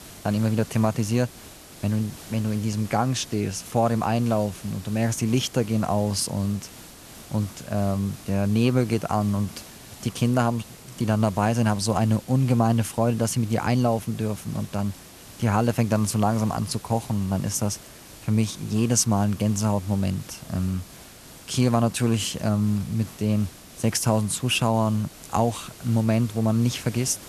dann immer wieder thematisiert. Wenn du, wenn du in diesem Gang stehst, vor dem Einlaufen und du merkst, die Lichter gehen aus und, und ähm, der Nebel geht an und die Kinder, haben die dann dabei sind, haben so eine ungemeine Freude, dass sie mit dir einlaufen dürfen und dann die Halle fängt dann so langsam an zu kochen, und dann ist das für mich jedes Mal ein Gänsehautmoment. Ähm, Kiel war natürlich ähm, mit den 6000 Zuschauern auch ein Moment, wo man nicht vergisst.